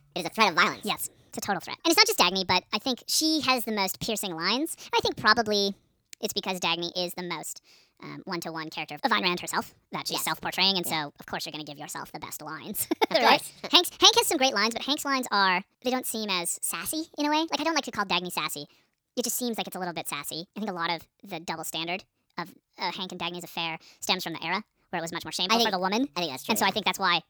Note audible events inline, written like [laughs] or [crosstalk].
it is a threat of violence. Yes. It's a total threat, and it's not just Dagny, but I think she has the most piercing lines. And I think probably it's because Dagny is the most um, one-to-one character of Ayn Rand herself—that she's yes. self-portraying—and yeah. so of course you're going to give yourself the best lines. Of [laughs] [right]? course, [laughs] Hank's Hank has some great lines, but Hank's lines are—they don't seem as sassy in a way. Like I don't like to call Dagny sassy. It just seems like it's a little bit sassy. I think a lot of the double standard of uh, Hank and Dagny's affair stems from the era where it was much more shameful think, for the woman. I think that's true, and yeah. so I think that's why